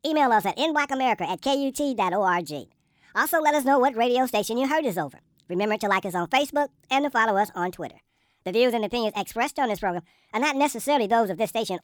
email us at inblackamerica at kut.org. Also, let us know what radio station you heard us over. Remember to like us on Facebook and to follow us on Twitter. The views and opinions expressed on this program are not necessarily those of this station